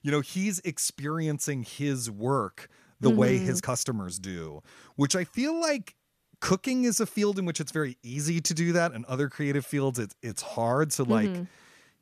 you know he's experiencing his work the mm-hmm. way his customers do which I feel like cooking is a field in which it's very easy to do that and other creative fields it's it's hard so like